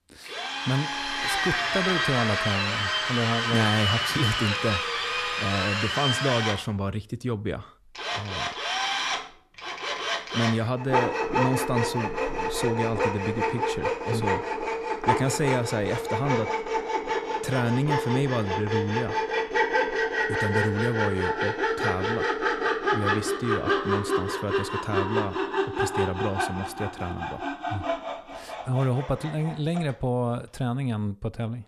Men skuttade du till alla träningar? Eller var- Nej, absolut inte. Det fanns dagar som var riktigt jobbiga. Men jag hade, någonstans så såg jag alltid the bigger picture. Mm. Alltså, jag kan säga så här i efterhand att träningen för mig var aldrig det roliga. Utan det roliga var ju att tävla. Och jag visste ju att någonstans, för att jag ska tävla och prestera bra så måste jag träna bra. Mm. Har du hoppat längre på träningen på tävling?